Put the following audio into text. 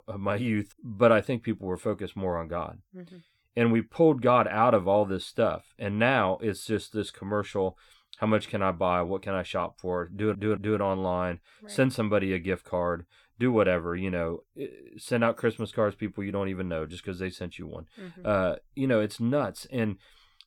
of my youth but i think people were focused more on god mm-hmm. and we pulled god out of all this stuff and now it's just this commercial how much can i buy what can i shop for do it online right. send somebody a gift card do whatever you know send out christmas cards people you don't even know just because they sent you one mm-hmm. uh, you know it's nuts and